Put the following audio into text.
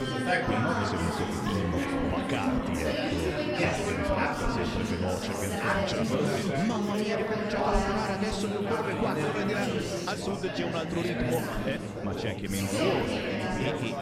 Qui al nord siamo un pochettino bacati, ecco, sempre di fretta, sempre veloce. Abbiamo ricominciato. Mamma mia, ha ricominciato a lavorare, adesso devo correre qua, correre di là. Al sud c'è un altro ritmo, eh, ma c'è anche meno lavoro. E, e,